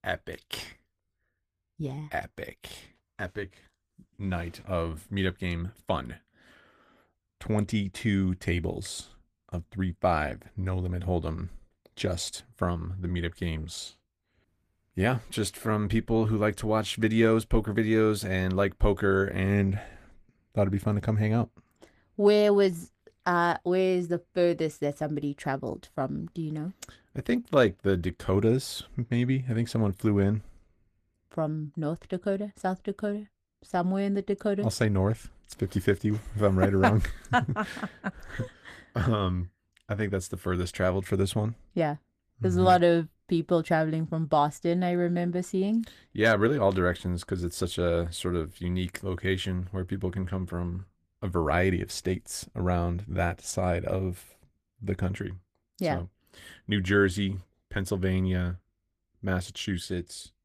epic. Yeah. Epic. Epic night of meetup game fun. Twenty-two tables of three five, no limit hold 'em, just from the meetup games. Yeah, just from people who like to watch videos, poker videos and like poker and thought it'd be fun to come hang out. Where was uh where is the furthest that somebody traveled from, do you know? I think like the Dakotas, maybe. I think someone flew in. From North Dakota? South Dakota? Somewhere in the Dakotas? I'll say north. It's fifty fifty, if I'm right or wrong. um I think that's the furthest traveled for this one. Yeah. There's mm-hmm. a lot of People traveling from Boston, I remember seeing. Yeah, really all directions because it's such a sort of unique location where people can come from a variety of states around that side of the country. Yeah. So New Jersey, Pennsylvania, Massachusetts,